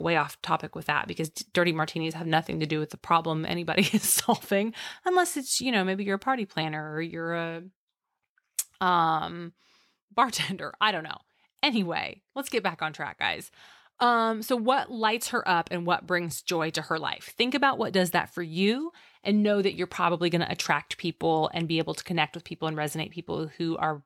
way off topic with that because dirty martinis have nothing to do with the problem anybody is solving, unless it's you know, maybe you're a party planner or you're a um bartender. I don't know. Anyway, let's get back on track, guys. Um so what lights her up and what brings joy to her life? Think about what does that for you and know that you're probably going to attract people and be able to connect with people and resonate people who are